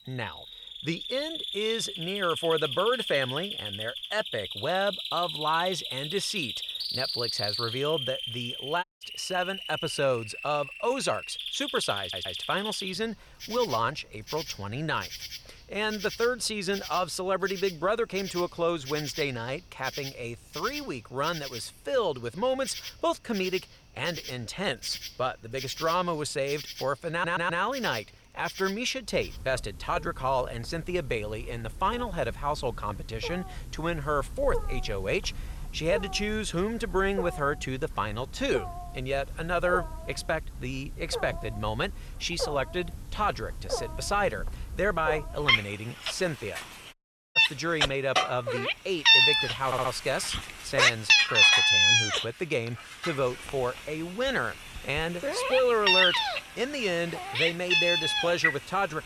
now the end is near for the bird family and their epic web of lies and deceit netflix has revealed that the last seven episodes of ozarks supersized final season will launch april 29th and the third season of Celebrity Big Brother came to a close Wednesday night, capping a three-week run that was filled with moments both comedic and intense. But the biggest drama was saved for a finale night. After Misha Tate bested Todrick Hall and Cynthia Bailey in the final Head of Household competition to win her fourth HOH, she had to choose whom to bring with her to the final two. And yet another expect the expected moment she selected Todrick to sit beside her thereby eliminating Cynthia left the jury made up of the 8 evicted house guests sans Chris Katan who quit the game to vote for a winner and spoiler alert in the end, they made their displeasure with